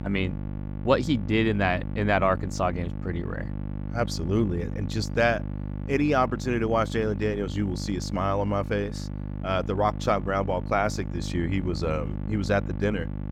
I mean, what he did in that in that Arkansas game is pretty rare. Absolutely, and just that any opportunity to watch Jalen Daniels, you will see a smile on my face. Uh, the Rock Chop Ground Ball Classic this year, he was um, he was at the dinner,